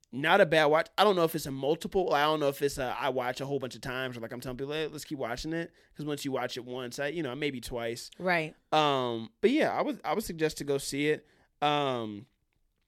Not a bad watch. I don't know if it's a multiple. I don't know if it's a, I watch a whole bunch of times or like I'm telling people, Let, let's keep watching it because once you watch it once, I you know maybe twice. Right. Um, But yeah, I was I would suggest to go see it. Um,